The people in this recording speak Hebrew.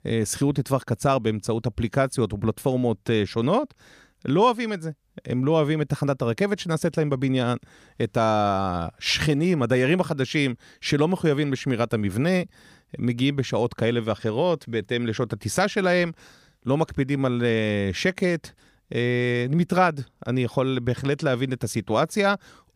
לטווח קצר באמצעות אפליקציות ופלטפורמות שונות. לא אוהבים את זה, הם לא אוהבים את תחנת הרכבת שנעשית להם בבניין, את השכנים, הדיירים החדשים שלא מחויבים בשמירת המבנה, הם מגיעים בשעות כאלה ואחרות, בהתאם לשעות הטיסה שלהם, לא מקפידים על שקט, אה, מטרד. אני יכול בהחלט להבין את הסיטואציה,